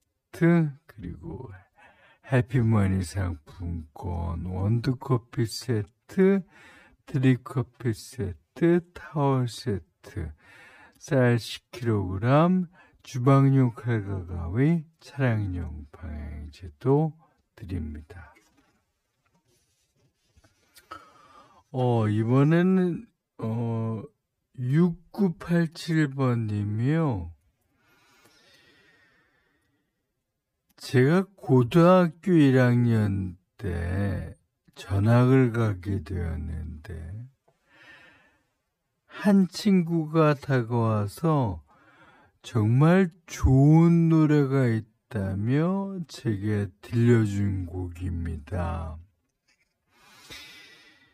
그리고 해피머니 상품권 원두커피 세트, 드립커피 세트, 타월 세트 쌀 10kg, 주방용 칼과 가위, 차량용 방향제도 드립니다. 어, 이번에는 어, 6987번님이요. 제가 고등학교 1학년 때 전학을 가게 되었는데 한 친구가 다가와서 정말 좋은 노래가 있다며 제게 들려준 곡입니다.